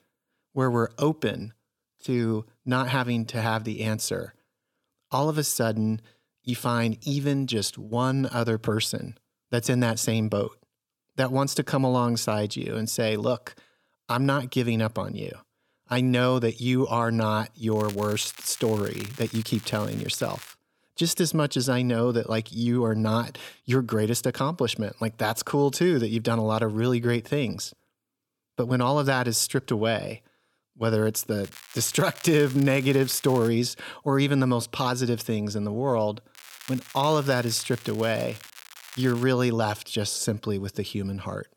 where we're open to not having to have the answer, all of a sudden you find even just one other person that's in that same boat that wants to come alongside you and say, Look, I'm not giving up on you. I know that you are not your worst story that you keep telling yourself. Just as much as I know that, like, you are not your greatest accomplishment. Like, that's cool too that you've done a lot of really great things. But when all of that is stripped away, whether it's the destructive, negative stories, or even the most positive things in the world, when all of that is stripped away, you're really left just simply with the human heart.